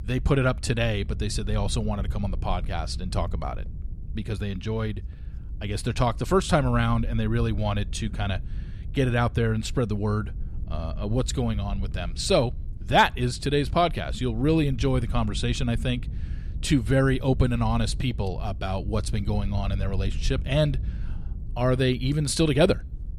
They put it up today, but they said they also wanted to come on the podcast and talk about it because they enjoyed, I guess, their talk the first time around, and they really wanted to kind of get it out there and spread the word uh, of what's going on with them. So that is today's podcast. You'll really enjoy the conversation, I think, to very open and honest people about what's been going on in their relationship. And are they even still together